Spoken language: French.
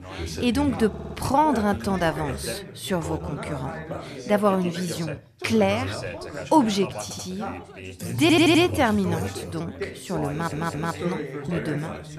et donc de prendre un temps d'avance sur vos concurrents, d'avoir une vision claire, objective Déterminante donc sur le maintenant, le demain